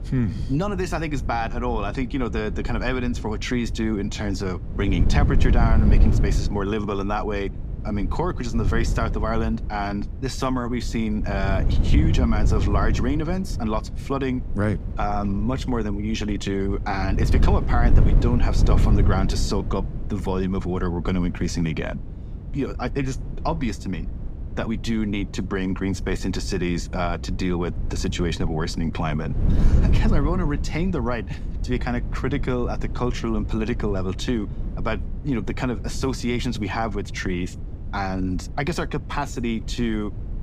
hmm. none of this i think is bad at all i think you know the, the kind of evidence for what trees do in terms of bringing temperature down and making spaces more livable in that way i mean cork which is in the very south of ireland and this summer we've seen uh, huge amounts of large rain events and lots of flooding right um, much more than we usually do and it's become apparent that we don't have stuff on the ground to soak up the volume of water we're going to increasingly get you know, it is obvious to me that we do need to bring green space into cities uh, to deal with the situation of a worsening climate. I guess I want to retain the right to be kind of critical at the cultural and political level too about you know the kind of associations we have with trees and I guess our capacity to